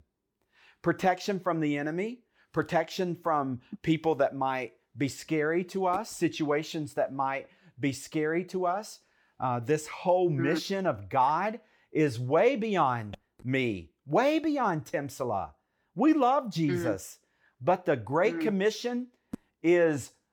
protection from the enemy, protection from people that might be scary to us, situations that might be scary to us. Uh, this whole mm-hmm. mission of God is way beyond me way beyond Timsala we love Jesus mm-hmm. but the great mm-hmm. commission is